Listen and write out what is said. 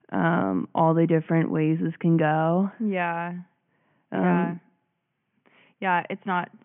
um all the different ways this can go. Yeah. Um, yeah. yeah, it's not